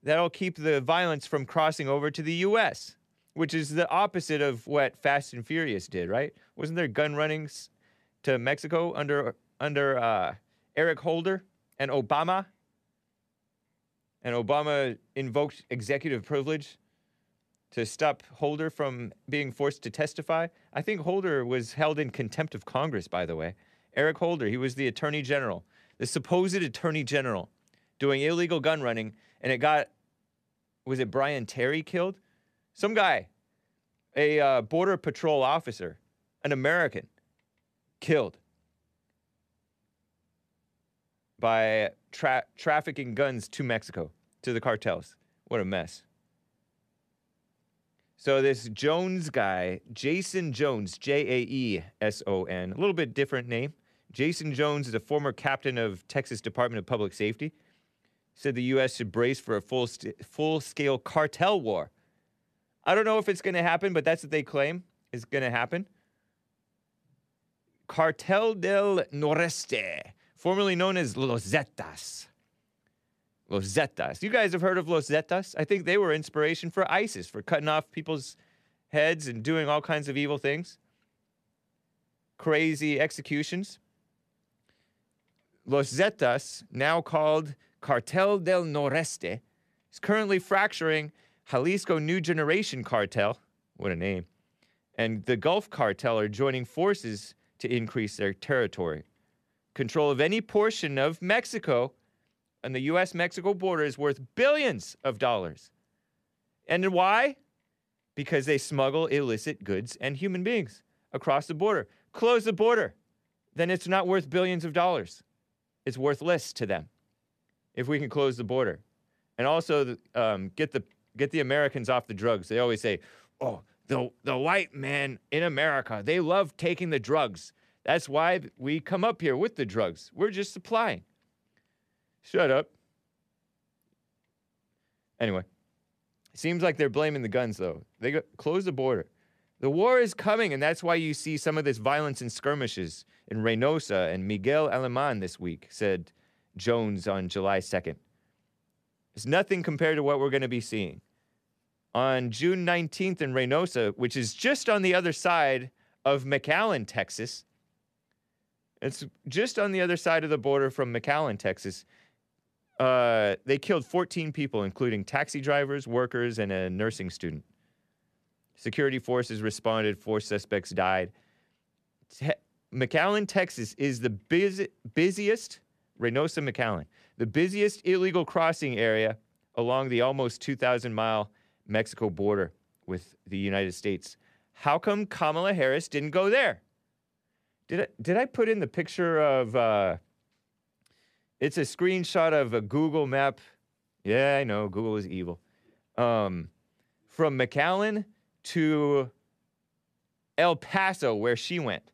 that'll keep the violence from crossing over to the U.S., which is the opposite of what Fast and Furious did. Right? Wasn't there gun runnings to Mexico under under uh, Eric Holder and Obama? And Obama invoked executive privilege to stop Holder from being forced to testify. I think Holder was held in contempt of Congress, by the way. Eric Holder, he was the attorney general, the supposed attorney general doing illegal gun running, and it got, was it Brian Terry killed? Some guy, a uh, Border Patrol officer, an American, killed by. Tra- trafficking guns to Mexico, to the cartels. What a mess. So, this Jones guy, Jason Jones, J A E S O N, a little bit different name. Jason Jones is a former captain of Texas Department of Public Safety. Said the U.S. should brace for a full, st- full scale cartel war. I don't know if it's going to happen, but that's what they claim is going to happen. Cartel del Noreste. Formerly known as Los Zetas. Los Zetas. You guys have heard of Los Zetas? I think they were inspiration for ISIS, for cutting off people's heads and doing all kinds of evil things. Crazy executions. Los Zetas, now called Cartel del Noreste, is currently fracturing Jalisco New Generation Cartel. What a name. And the Gulf Cartel are joining forces to increase their territory. Control of any portion of Mexico and the U.S.-Mexico border is worth billions of dollars, and why? Because they smuggle illicit goods and human beings across the border. Close the border, then it's not worth billions of dollars. It's worthless to them. If we can close the border, and also the, um, get the get the Americans off the drugs, they always say, "Oh, the the white man in America, they love taking the drugs." That's why we come up here with the drugs. We're just supplying. Shut up. Anyway, it seems like they're blaming the guns, though. They go- close the border. The war is coming, and that's why you see some of this violence and skirmishes in Reynosa and Miguel Alemán this week," said Jones on July second. It's nothing compared to what we're going to be seeing on June nineteenth in Reynosa, which is just on the other side of McAllen, Texas. It's just on the other side of the border from McAllen, Texas. Uh, they killed 14 people, including taxi drivers, workers, and a nursing student. Security forces responded, four suspects died. Te- McAllen, Texas is the busi- busiest, Reynosa McAllen, the busiest illegal crossing area along the almost 2,000 mile Mexico border with the United States. How come Kamala Harris didn't go there? Did I, did I put in the picture of uh, it's a screenshot of a Google map? Yeah, I know. Google is evil. Um, from McAllen to El Paso, where she went.